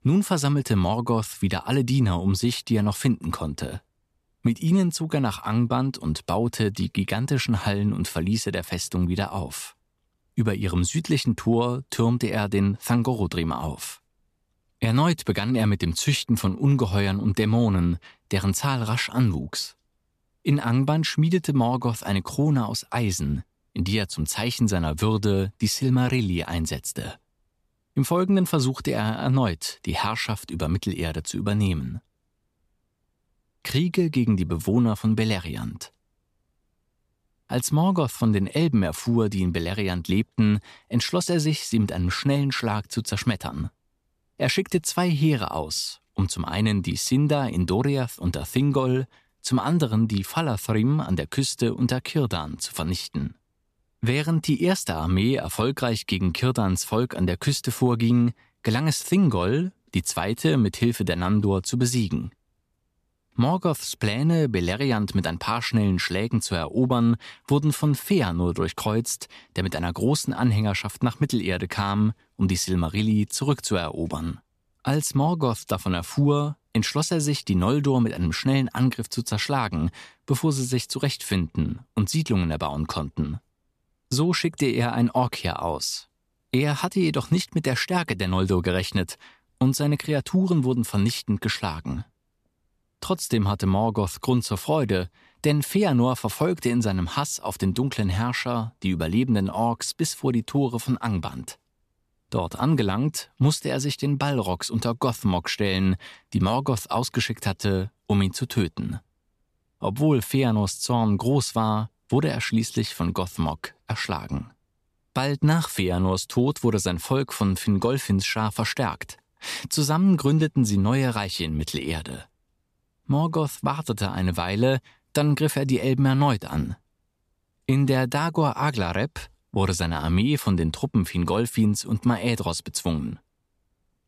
Nun versammelte Morgoth wieder alle Diener um sich, die er noch finden konnte. Mit ihnen zog er nach Angband und baute die gigantischen Hallen und verließe der Festung wieder auf. Über ihrem südlichen Tor türmte er den Thangorodrim auf. Erneut begann er mit dem Züchten von Ungeheuern und Dämonen, deren Zahl rasch anwuchs. In Angban schmiedete Morgoth eine Krone aus Eisen, in die er zum Zeichen seiner Würde die Silmarilli einsetzte. Im Folgenden versuchte er erneut, die Herrschaft über Mittelerde zu übernehmen. Kriege gegen die Bewohner von Beleriand als Morgoth von den Elben erfuhr, die in Beleriand lebten, entschloss er sich, sie mit einem schnellen Schlag zu zerschmettern. Er schickte zwei Heere aus, um zum einen die Sindar in Doriath unter Thingol, zum anderen die Falathrim an der Küste unter Kirdan zu vernichten. Während die erste Armee erfolgreich gegen Kirdans Volk an der Küste vorging, gelang es Thingol, die zweite mit Hilfe der Nandor zu besiegen. Morgoths Pläne, Beleriand mit ein paar schnellen Schlägen zu erobern, wurden von Feanor durchkreuzt, der mit einer großen Anhängerschaft nach Mittelerde kam, um die Silmarilli zurückzuerobern. Als Morgoth davon erfuhr, entschloss er sich, die Noldor mit einem schnellen Angriff zu zerschlagen, bevor sie sich zurechtfinden und Siedlungen erbauen konnten. So schickte er ein Ork hier aus. Er hatte jedoch nicht mit der Stärke der Noldor gerechnet und seine Kreaturen wurden vernichtend geschlagen. Trotzdem hatte Morgoth Grund zur Freude, denn Feanor verfolgte in seinem Hass auf den dunklen Herrscher die überlebenden Orks bis vor die Tore von Angband. Dort angelangt, musste er sich den Balrocks unter Gothmog stellen, die Morgoth ausgeschickt hatte, um ihn zu töten. Obwohl Feanors Zorn groß war, wurde er schließlich von Gothmog erschlagen. Bald nach Feanors Tod wurde sein Volk von Fingolfin's Schar verstärkt. Zusammen gründeten sie neue Reiche in Mittelerde. Morgoth wartete eine Weile, dann griff er die Elben erneut an. In der Dagor Aglareb wurde seine Armee von den Truppen Fingolfins und Maedros bezwungen.